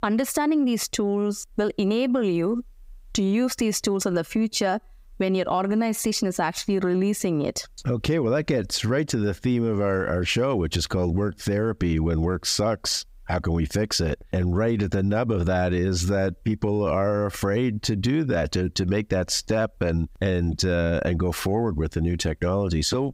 Understanding these tools will enable you to use these tools in the future. When your organization is actually releasing it. Okay. Well that gets right to the theme of our, our show, which is called work therapy. When work sucks, how can we fix it? And right at the nub of that is that people are afraid to do that, to, to make that step and and uh, and go forward with the new technology. So